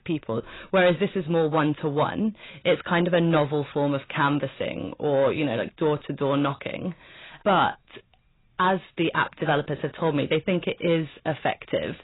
people whereas this is more one to one it's kind of a novel form of canvassing or you know like door to door knocking but as the app developers have told me they think it is effective